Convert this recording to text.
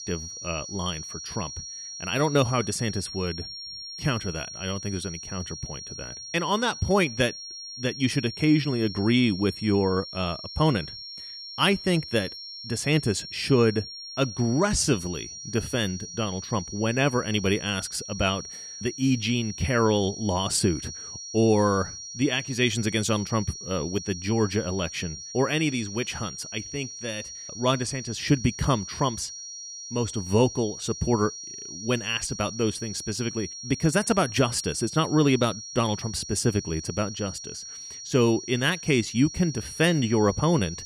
uh, line for Trump. And I don't know how DeSantis would counter that. I don't think there's any counterpoint to that. And on that point that that you should occasionally agree with your uh, opponent, I think that DeSantis should aggressively defend Donald Trump whenever anybody asks about the Eugene Carroll lawsuit or the accusations against Donald Trump uh, with the Georgia election or any of these witch hunts. I think that Ron DeSantis should become Trump's most vocal supporter when asked about those things specifically, because that's about justice. It's not really about Donald Trump specifically, it's about justice. So, in that case, you can defend your opponent,